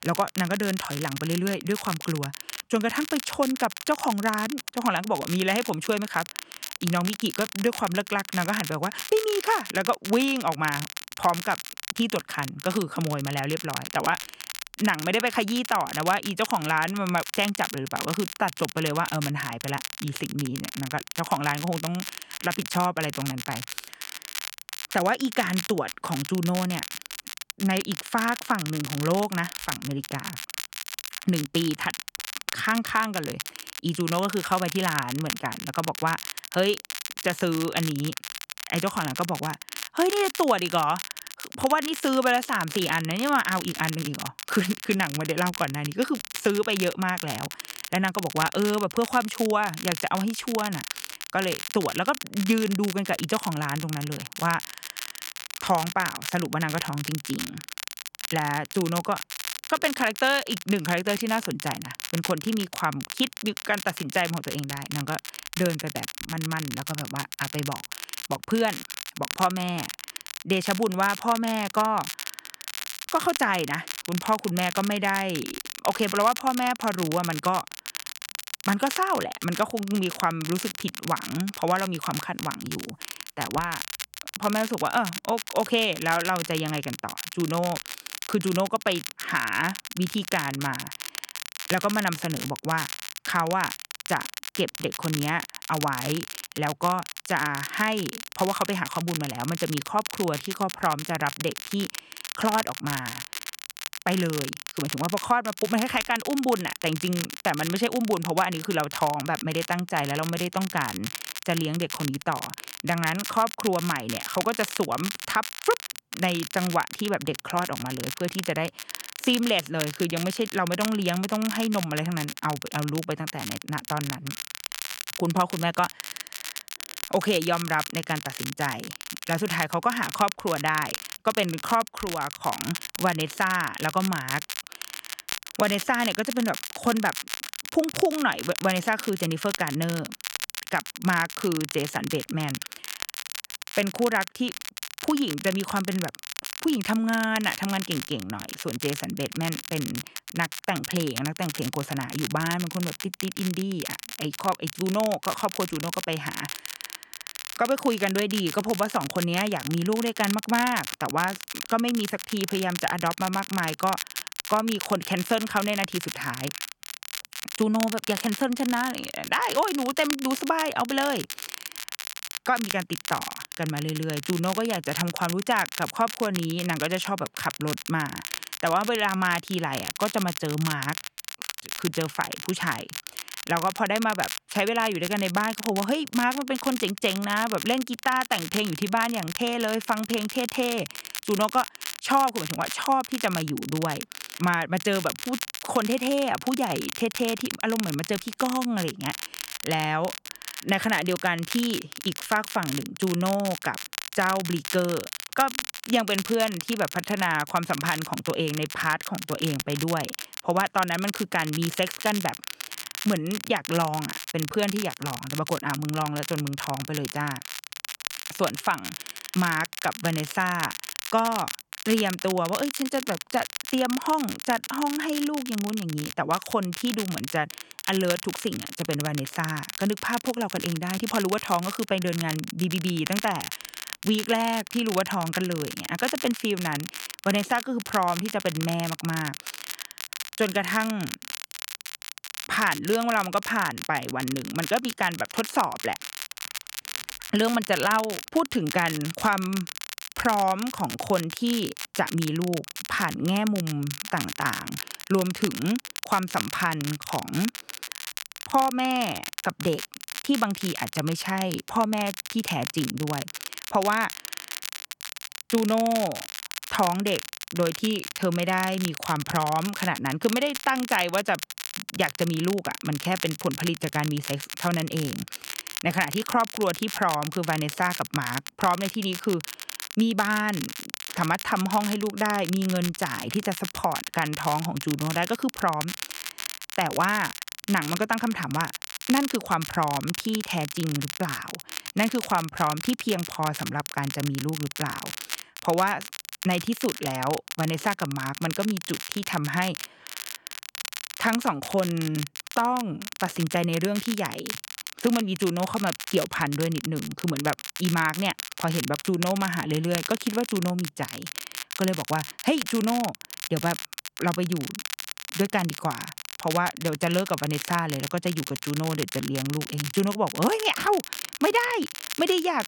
แล้วก็นางก็เดินถอยหลังไปเรื่อยๆด้วยความกลัวจนกระทั่งไปชนกับเจ้าของร้านเจ้าของร้านก็บอกว่ามีอะไรให้ผมช่วยไหมครับอีน้องมิกิีก็ด้วยความเล็ก,ลกๆนางก็หันไปว่าไม่มีค่ะแล้วก็วิ่งออกมาพร้อมกับที่ตรวจคันก็คือขโมยมาแล้วเรียบร้อยแต่ว่าหนังไม่ได้ไปขยี้ต่อนะว่าอีเจ้าของร้านมันมาแจ้งจับหรือเปล่าก็คือตัดจบไปเลยว่าเออมันหายไปละอีสิ่งนี้เนี่ยก็เจ้าของร้านก็คงต้องรับผิดชอบอะไรตรงนั้นไปแต่ว่าอีการตรวจของจูโน่เนี่ยในอีกฝากฝั่งหนึ่งของโลกนะฝั่งอเมริกาหนึ่งปีถัดข้างๆกันเลยอีจูโน่ก็คือเข้าไปที่ร้านเหมือนกันแล้วก็บอกว่าเฮ้ยจะซื้ออันนี้ไอ้เจ้าของร้านก็บอกว่าเฮ้ยนี่ตรวจดิขอเพราะว่านี่ซื้อไปแล้วสามสี่อันนะนี่มาเอาอีกอันหนึ่งอีกอ๋อคือคือหนังมาได้เล่าก่อนนะนี่ก็คือซื้อไปเยอะมากแล้วและนางก็บอกว่าเออแบบเพื่อความชัวอยากจะเอาให้ชัว่น่ะก็เลยตรวจแล้วก็ยืนดูกันกับอีกเจ้าของร้านตรงนั้นเลยว่าท้องเปล่าสรุปว่านางก็ท้องจริงๆและจูนกก็ก็เป็นคาแรคเตอร์อีกหนึ่งคาแรคเตอร์ที่น่าสนใจนะเป็นคนที่มีความคิดการตัดสินใจของตัวเองได้นางก็เดินไปแบบมั่นๆ่นแล้วก็แบบว่าอาไปบอกบอกเพื่อนบอกพ่อแม่เดชบุญ <de-shabun> ว่าพ่อแม่ก็ก็เข้าใจนะคุณพ่อคุณแม่ก็ไม่ได้โอเคเพราะว่าพ่อแม่พอรู้ว่ามันก็มันก็เศร้าแหละมันก็คงมีความรู้สึกผิดหวังเพราะว่าเรามีความคาดหวังอยู่แต่ว่าพอแม่รู้สึกว่าเออโอเคแล้วเราจะยังไงกันต่อจูโนโ่คือจูโน่ก็ไปหาวิธ,ธีการมาแล้วก็มานําเสนอบอกว่าเขาอะจะเก็บเด็กคนเนี้ยเอาไวา้แล้วก็จะให้เพราะว่าเขาไปหาข้อมูลมาแล้วมันจะมีครอบครัวที่ก็พร้อมจะรับเด็กที่คลอดออกมาไปเลยคือหมายถึงว่าพอคลอดมาปุ๊บมันคล้ายๆการอุ้มบุญอะแต่จริงแต่มันไม่ใช่อุ้มบุญเพราะว่าอันนี้คือเราท้องแบบไม่ได้ตั้งใจแล้วเราไม่ได้ต้องการจะเลี้ยงเด็กคนนี้ต่อดังนั้นครอบครัวใหม่เนี่ยเขาก็จะสวมทับฟึบในจังหวะที่แบบเด็กคลอดออกมาเลยเพื่อที่จะได้ซีเมเลสเลยคือยังไม่ใช่เราไม่ต้องเลี้ยงไม่ต้องให้นมอะไรทั้งนั้นเอาเอาลูกไปตั้งแต่ในณตอนนั้นคุณพ่อคุณแม่ก็โอเคยอมรับในการตัดสินใจแล้วสุดท้ายเขาก็หาครอบครัวได้ก็เป็นครอบครัวของวานิสซาแล้วก็มาร์ควานิสซาเนี่ยก็จะเป็นแบบคนแบบพุ่งๆหน่อยวานิสซาคือเจนนิเฟอร์การ์เนอร์กับมาร์คคือเจสันเบดแมนเป็นคู่รักที่ผู้หญิงจะมีความเป็นแบบผู้หญิงทำงานอะทำงานเก่งๆหน่อยส่วนเจสันเบดแมนเป็นนักแต่งเพลงนักแต่งเพลงโฆษณาอยู่บ้านบางคนแบบติดติดอินดี้อะไอ้ครอบไอ้จูโน่ก็ครอบครัวจูโน่ก็ไปหาก็ไปคุยกันด้วยดีก็พบว่าสองคนนี้ยอยากมีลูกด้วยกันมากๆแต่ว่าก็ไม่มีสักทีพยายามจะออดต็มามากมายก็ก็มีคนแคนเซิลเขาในนาทีสุดท้ายจูโนแบบอย่าแคนเซิลชนะได้โอ้ยหนูเต็มดูสบายเอาไปเลยก็มีการติดต่อกันมาเรื่อยๆจูโนก็อยากจะทําความรู้จักกับครอบครัวนี้นังก็จะชอบแบบขับรถมาแต่ว่าเวลามาทีไรอ่ะก็จะมาเจอมาร์คคือเจอฝ่ายผู้ชายเราก็พอได้มาแบบใช้เวลาอยู่ด้วยกันในบ้านก็พบว่าเฮ้ยมาร์กมันเป็นคนเจ๋งๆนะแบบเล่นกีตาร์แต่งเพลงอยู่ที่บ้านอย่างเท่เลยฟังเพลงเท่ๆจูโนก็ชอบคือหมายถึงว่าชอบที่จะมาอยู่ด้วยมามาเจอแบบผู้คนเท่ๆผู้ใหญ่เท่ๆที่อารมณ์เหมือนมาเจอพี่ก้องอะไรอย่างเงี้ยแล้วในขณะเดียวกันที่อีกฝั่งหนึ่งจูโนกับเจ้าบลิเกอร์ก็ยังเป็นเพื่อนที่แบบพัฒนาความสัมพันธ์ของตัวเองในพาร์ทของตัวเองไปด้วยเพราะว่าตอนนั้นมันคือการมีเซ็กซ์กันแบบเหมือนอยากลองอ่ะเป็นเพื่อนที่อยากลองแต่ปรากฏอ่ะมึงลองแล้วจนมึงท้องไปเลยจ้าส่วนฝั่งมาร์กกับวาเนซ่าก็เตรียมตัวว่าเอ้ยฉันจะแบบจะเตรียมห้องจัดห้องให้ลูกอย่างงู้นอย่างนี้แต่ว่าคนที่ดูเหมือนจะอเลิร์ทุกสิ่งอ่ะจะเป็นวาเนซ่าก็นึกภาพพวกเรากันเองได้ที่พอรู้ว่าท้องก็คือไปเดินงานบีบีบีตั้งแต่วีคแรกที่รู้ว่าท้องกันเลยเนี่ยก็จะเป็นฟิลนั้นวาเนซ่าก็คือพร้อมที่จะเป็นแม่มากๆจนกระทั่งผ่านเรื่องเวลามันก็ผ่านไปวันหนึ่งมันก็มีการแบบทดสอบแหละเรื่องมันจะเล่าพูดถึงกันความพร้อมของคนที่จะมีลูกผ่านแง่มุมต่างๆรวมถึงความสัมพันธ์ของพ่อแม่กับเด็กที่บางทีอาจจะไม่ใช่พ่อแม่ที่แท้จริงด้วยเพราะว่าจูโน่ท้องเด็กโดยที่เธอไม่ได้มีความพร้อมขนาดนั้นคือไม่ได้ตั้งใจว่าจะอยากจะมีลูกอ่ะมันแค่เป็นผลผลิตจากการมีเซ็กซ์เท่านั้นเองในขณะที่ครอบครัวที่พร้อมคือวานิสซ่ากับมาร์คพร้อมในที่นี้คือมีบ้านสามารถทำห้องให้ลูกได้มีเงินจ่ายที่จะสปอร์ตการท้องของจูโนได้ก็คือพร้อมแต่ว่าหนังมันก็ตั้งคำถามว่านั่นคือความพร้อมที่แท้จริงหรือเปล่านั่นคือความพร้อมที่เพียงพอสำหรับการจะมีลูกหรือเปล่าเพราะว่าในที่สุดแล้ววานิสซ่ากับมาร์คมันก็มีจุดที่ทาให้ทั้งสองคนต้องตัดสินใจในเรื่องที่ใหญ่ซึ่งมันมีจูโนโ่เข้ามาเกี่ยวพันด้วยนิดหนึ่งคือเหมือนแบบอีมาร์กเนี่ยพอเห็นแบบจูโนโ่มาหาเรื่อยๆก็คิดว่าจูโนโ่มีใจก็เลยบอกว่าเฮ้ย hey, จูโนโ่เดี๋ยวแบบเราไปอยู่ด้วยกันดีกว่าเพราะว่าเดี๋ยวจะเลิกกับวาเนซ่าเลยแล้วก็จะอยู่กับจูโนโ่เดี๋ยวจะเลี้ยงลูกเองจูโน่ก็บอกเอ้ย hey, เนี่ยเอาไม่ได,ไได้ไม่ได้อยา